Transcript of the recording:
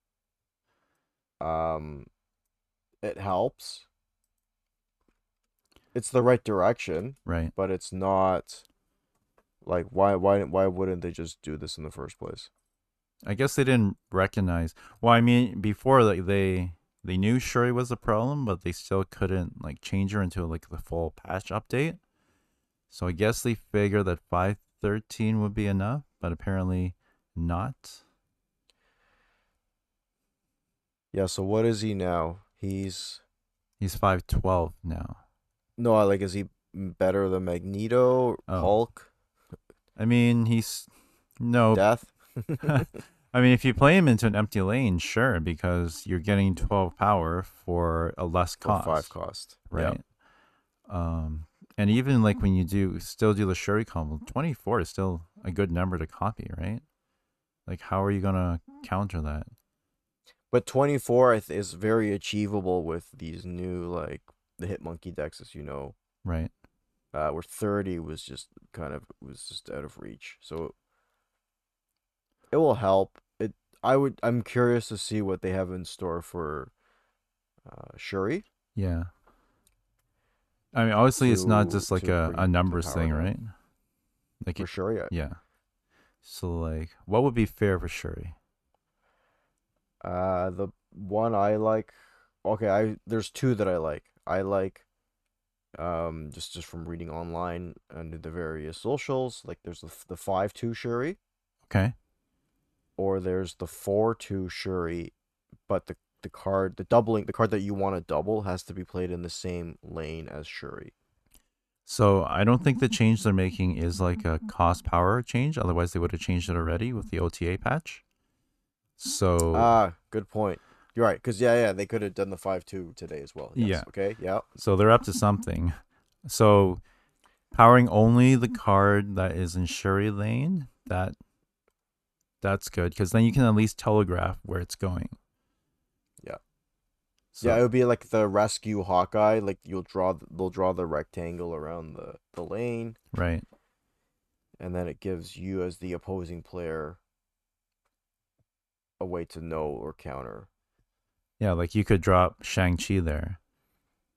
Um, it helps. It's the right direction, right, but it's not like why why why wouldn't they just do this in the first place? I guess they didn't recognize. Well, I mean, before like, they they knew Shuri was the problem, but they still couldn't like change her into like the full patch update. So I guess they figured that 5 Thirteen would be enough, but apparently not. Yeah. So what is he now? He's he's five twelve now. No, I like is he better than Magneto oh. Hulk? I mean, he's no death. I mean, if you play him into an empty lane, sure, because you're getting twelve power for a less cost. Oh, five cost, right? Yep. Um. And even like when you do still do the Shuri combo, twenty four is still a good number to copy, right? Like, how are you gonna counter that? But twenty four is very achievable with these new like the Hit Monkey decks, as you know. Right. Uh, where thirty was just kind of was just out of reach, so it will help. It I would I'm curious to see what they have in store for uh, Shuri. Yeah. I mean, obviously, to, it's not just like a, a numbers thing, them. right? Like, for it, sure, yeah. yeah. So, like, what would be fair for Shuri? Uh, the one I like. Okay, I there's two that I like. I like, um, just, just from reading online under the various socials. Like, there's the the five two Shuri. Okay. Or there's the four two Shuri, but the. The card, the doubling, the card that you want to double has to be played in the same lane as Shuri. So I don't think the change they're making is like a cost power change. Otherwise, they would have changed it already with the OTA patch. So ah, good point. You're right. Because yeah, yeah, they could have done the five two today as well. Yes. Yeah. Okay. Yeah. So they're up to something. So powering only the card that is in Shuri lane. That that's good because then you can at least telegraph where it's going. So, yeah, it would be like the rescue Hawkeye. Like you'll draw, they'll draw the rectangle around the, the lane, right? And then it gives you as the opposing player a way to know or counter. Yeah, like you could drop Shang Chi there,